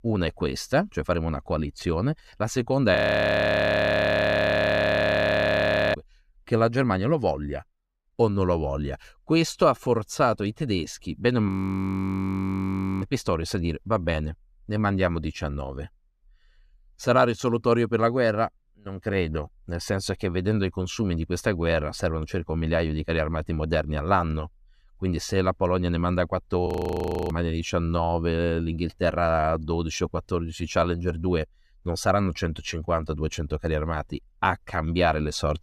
una è questa, cioè faremo una coalizione, la seconda comunque, che la Germania lo voglia, non lo voglia, questo ha forzato i tedeschi, bene o male, tramite Pistorius, a dire: Va bene, ne mandiamo 19. Sarà risolutorio per la guerra? Non credo, nel senso che, vedendo i consumi di questa guerra, servono circa un migliaio di carri armati moderni all'anno. Quindi, se la Polonia ne manda 14, Germania 19, l'Inghilterra 12 o 14 Challenger 2 non saranno 150 200 carri armati a cambiare le